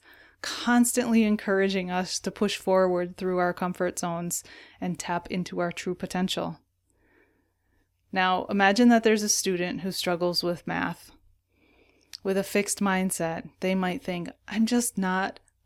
constantly encouraging us to push forward through our comfort zones and tap into our true potential. Now, imagine that there's a student who struggles with math. With a fixed mindset, they might think, I'm just not